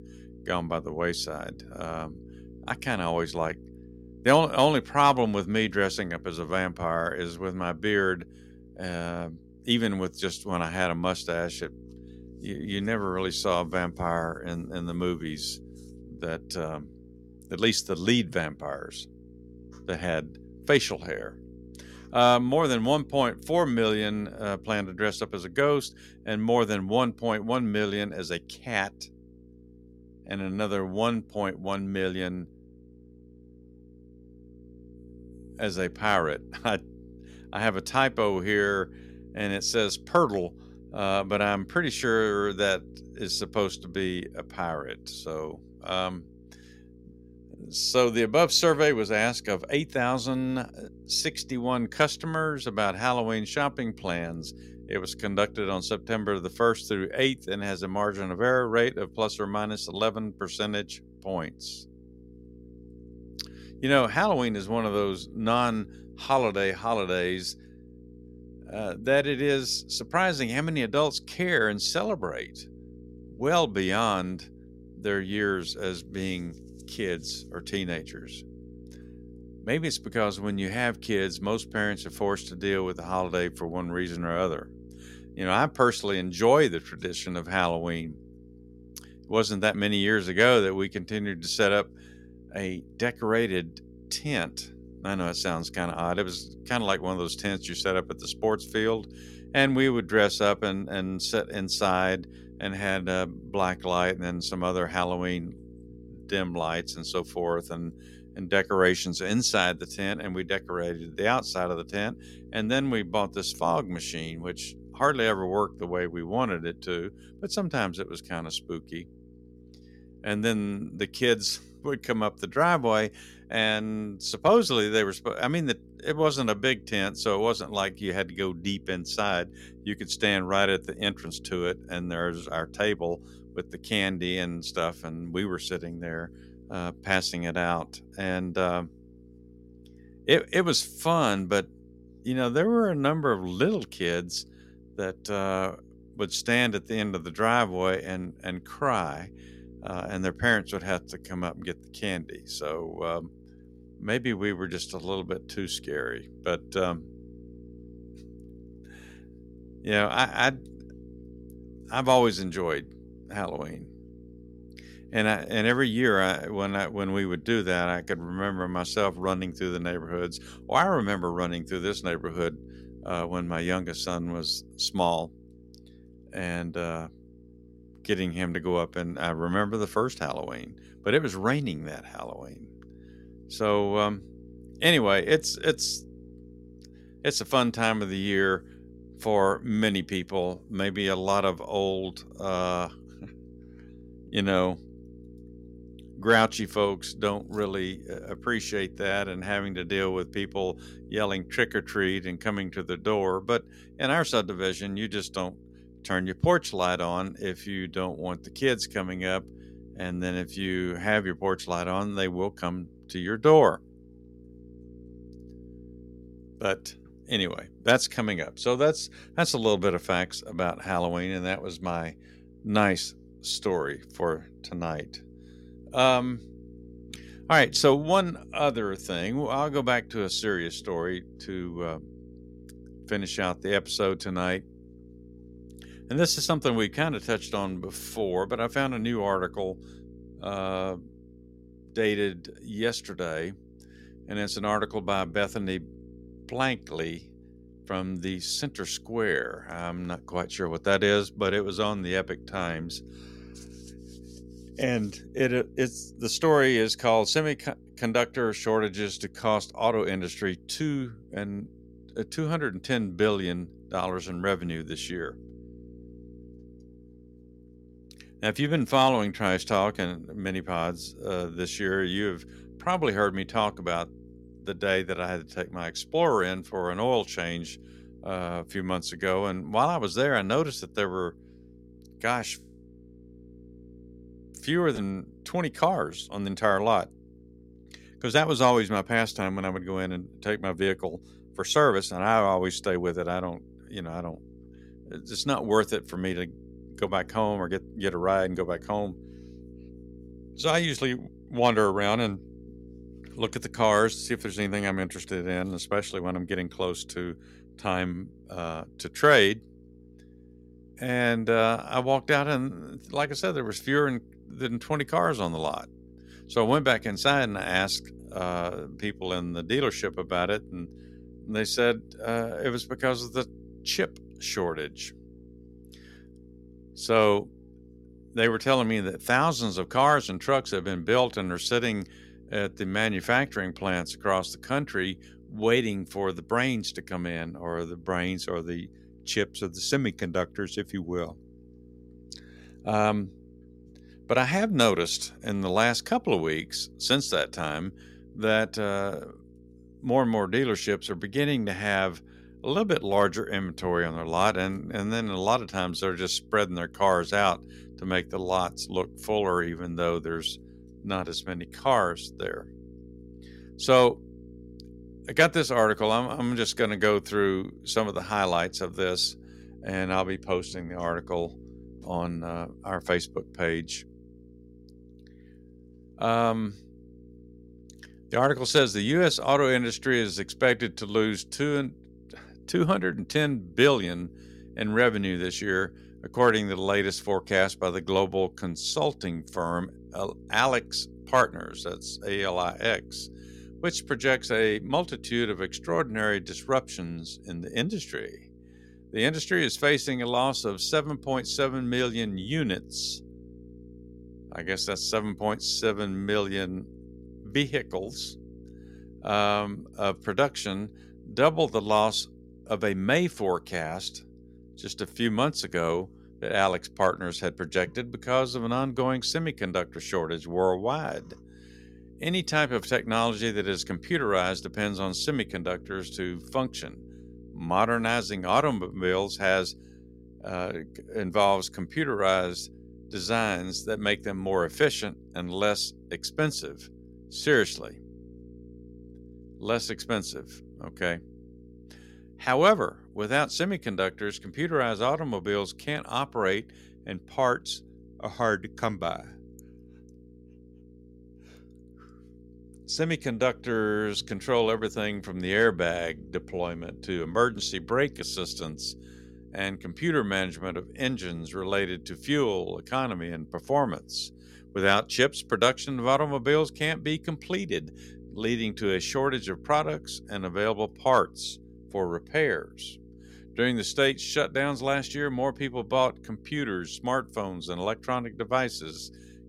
gone by the wayside um, I kind of always like the only, only problem with me dressing up as a vampire is with my beard, uh, even with just when I had a mustache, it, you, you never really saw a vampire in, in the movies that, um, at least the lead vampires that had facial hair. Uh, more than 1.4 million uh, planned to dress up as a ghost, and more than 1.1 million as a cat. And another 1.1 million as a pirate. I, I have a typo here, and it says Pirtle, uh, but I'm pretty sure that is supposed to be a pirate. So, um, so the above survey was asked of 8,061 customers about Halloween shopping plans. It was conducted on September the 1st through 8th and has a margin of error rate of plus or minus 11 percentage points. You know, Halloween is one of those non-holiday holidays uh, that it is surprising how many adults care and celebrate well beyond their years as being kids or teenagers. Maybe it's because when you have kids, most parents are forced to deal with the holiday for one reason or other. You know, I personally enjoy the tradition of Halloween. It wasn't that many years ago that we continued to set up a decorated tent. I know it sounds kind of odd. It was kind of like one of those tents you set up at the sports field, and we would dress up and and sit inside and had a black light and then some other Halloween dim lights and so forth and and decorations inside the tent and we decorated the outside of the tent and then we bought this fog machine which hardly ever worked the way we wanted it to but sometimes it was kind of spooky and then the kids would come up the driveway and supposedly they were I mean it wasn't a big tent so it wasn't like you had to go deep inside you could stand right at the entrance to it and there's our table with the candy and stuff and we were sitting there uh passing it out and uh, it it was fun but you know there were a number of little kids that uh, would stand at the end of the driveway and and cry, uh, and their parents would have to come up and get the candy. So um, maybe we were just a little bit too scary. But um, you know, I, I've always enjoyed Halloween. And, I, and every year I, when I, when we would do that, I could remember myself running through the neighborhoods. Or I remember running through this neighborhood uh when my youngest son was small and uh getting him to go up and I remember the first halloween but it was raining that halloween so um anyway it's it's it's a fun time of the year for many people maybe a lot of old uh you know Grouchy folks don't really appreciate that and having to deal with people yelling trick or treat and coming to the door but in our subdivision you just don't turn your porch light on if you don't want the kids coming up and then if you have your porch light on they will come to your door but anyway that's coming up so that's that's a little bit of facts about halloween and that was my nice story for tonight um all right so one other thing I'll go back to a serious story to uh finish out the episode tonight and this is something we kind of touched on before but I found a new article uh dated yesterday and it's an article by Bethany Blankley from the Center Square I'm not quite sure what that is but it was on the Epic Times and it it's the story is called Semiconductor Shortages to Cost Auto Industry Two and uh, Two Hundred and Ten Billion Dollars in Revenue This Year. Now, if you've been following Trish Talk and many pods uh, this year, you have probably heard me talk about the day that I had to take my Explorer in for an oil change uh, a few months ago. And while I was there, I noticed that there were, gosh. Fewer than twenty cars on the entire lot, because that was always my pastime when I would go in and take my vehicle for service. And I always stay with it. I don't, you know, I don't. It's not worth it for me to go back home or get get a ride and go back home. So I usually wander around and look at the cars, see if there's anything I'm interested in, especially when I'm getting close to time uh, to trade. And uh, I walked out and, like I said, there was fewer and than twenty cars on the lot, so I went back inside and I asked uh, people in the dealership about it, and they said uh, it was because of the chip shortage. So they were telling me that thousands of cars and trucks have been built and are sitting at the manufacturing plants across the country waiting for the brains to come in, or the brains, or the chips of the semiconductors, if you will. Um. But I have noticed in the last couple of weeks since that time that uh, more and more dealerships are beginning to have a little bit larger inventory on their lot. And, and then a lot of times they're just spreading their cars out to make the lots look fuller, even though there's not as many cars there. So I got this article. I'm, I'm just going to go through some of the highlights of this, and I'll be posting the article on uh, our Facebook page. Um the article says the US auto industry is expected to lose 2 210 billion in revenue this year according to the latest forecast by the global consulting firm Alex Partners that's A L I X which projects a multitude of extraordinary disruptions in the industry the industry is facing a loss of 7.7 million units I guess that's 7.7 million vehicles um, of production, double the loss of a May forecast just a few months ago that Alex Partners had projected because of an ongoing semiconductor shortage worldwide. Any type of technology that is computerized depends on semiconductors to function. Modernizing automobiles has uh, involves computerized. Designs that make them more efficient and less expensive. Seriously, less expensive. Okay. However, without semiconductors, computerized automobiles can't operate and parts are hard to come by. Semiconductors control everything from the airbag deployment to emergency brake assistance. And computer management of engines related to fuel economy and performance. Without chips, production of automobiles can't be completed, leading to a shortage of products and available parts for repairs. During the state's shutdowns last year, more people bought computers, smartphones, and electronic devices,